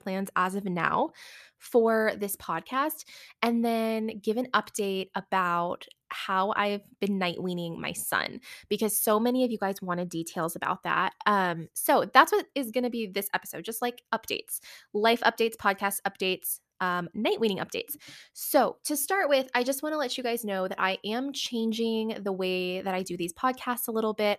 as of now for this podcast, and then give an update about how I've been night weaning my son, because so many of you guys wanted details about that. Um, so that's what is going to be this episode, just like updates, life updates, podcast updates. Um, night weaning updates. So, to start with, I just want to let you guys know that I am changing the way that I do these podcasts a little bit,